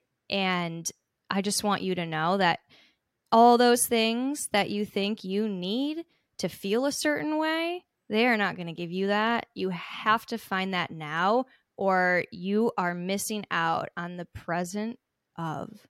And I just want you to know that all those things that you think you need to feel a certain way, they are not going to give you that. You have to find that now, or you are missing out on the present of